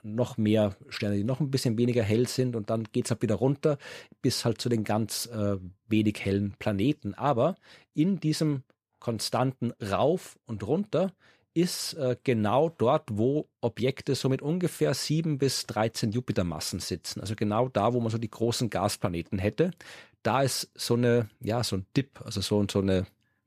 noch mehr Sterne, die noch ein bisschen weniger hell sind, und dann geht's halt wieder runter bis halt zu den ganz äh, wenig hellen Planeten. Aber in diesem konstanten rauf und runter ist äh, genau dort, wo Objekte so mit ungefähr sieben bis dreizehn Jupitermassen sitzen, also genau da, wo man so die großen Gasplaneten hätte, da ist so eine ja so ein Dip, also so und so eine